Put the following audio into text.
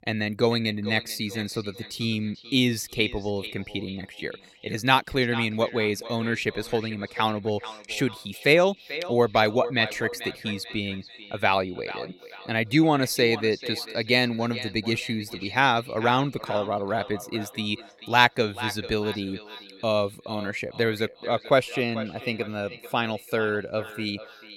and then going into next season so that the team is capable of competing next year. Yeah. It is not clear to me in what ways ownership is holding him accountable should he fail or by what metrics that he's being evaluated. And I do want to say that, just again, one of the big issues that we have around the Colorado Rapids is the lack of visibility. Of ownership. There was a, a question, I think, in the final third of the